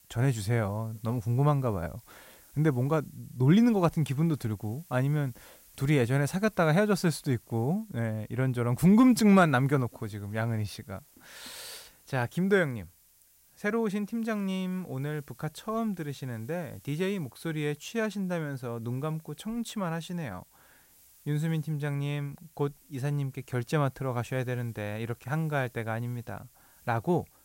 전해주세요. 너무 궁금한가 봐요. 근데 뭔가 놀리는 것 같은 기분도 들고, 아니면 둘이 예전에 사귀었다가 헤어졌을 수도 있고, 네, 이런저런 궁금증만 남겨놓고 지금 양은희 씨가. 자, 김도영님. 새로 오신 팀장님 오늘 북하 처음 들으시는데, DJ 목소리에 취하신다면서 눈 감고 청취만 하시네요. 윤수민 팀장님 곧 이사님께 결제 맡으러 가셔야 되는데, 이렇게 한가할 때가 아닙니다. 라고